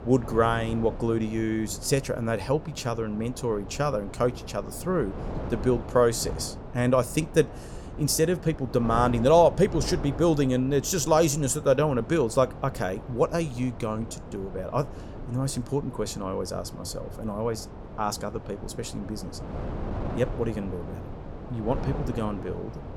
wood grain, what glue to use, etc. And they'd help each other, and mentor each other, and coach each other through. The build process, and I think that instead of people demanding that oh, people should be building, and it's just laziness that they don't want to build, it's like okay, what are you going to do about it? I, the most important question I always ask myself, and I always ask other people, especially in business. Yep, what are you going to do about it? You want people to go and build?